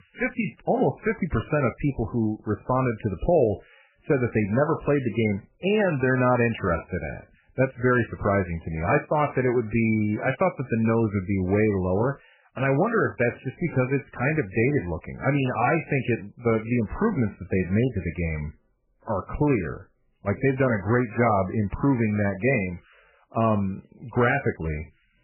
fifty, almost fifty percent of people who responded to the poll said that they'd never played the game and they're not interested in it. That's very surprising to me. I thought that it would be, I thought that the no's would be way lower. And I wonder if that's just because it's kind of dated looking. I mean, I think it the the improvements that they've made to the game are clear. Like they've done a great job improving that game um, graphically,